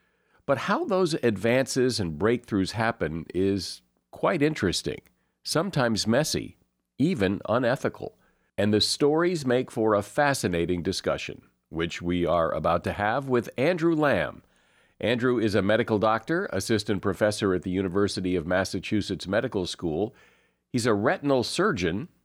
But how those advances and breakthroughs happen is quite interesting, sometimes messy, even unethical. And the stories make for a fascinating discussion, which we are about to have with Andrew Lamb. Andrew is a medical doctor, assistant professor at the University of Massachusetts Medical School. He's a retinal surgeon,